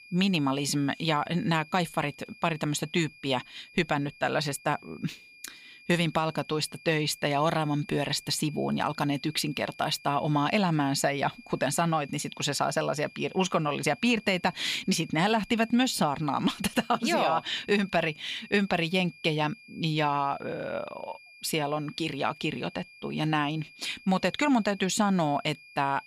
Minimalism ja nämä kaiffarit, pari tämmöistä tyyppiä hypännyt tällaisesta hyvin palkatuista töistä ja oravan pyörästä sivuun ja alkaneet yksinkertaistaa omaa elämäänsä. Ja kuten sanoit, niin sitten kun se saa sellaisia uskonnollisia piirteitä, niin sitten nehän lähtivät myös saarnaamaan tätä asiaa ympäri, ympäri, jenkkejä ja... Ö, siellä on kirjaa kirjoitettu ja näin. Mutta kyllä mun täytyy sanoa, että,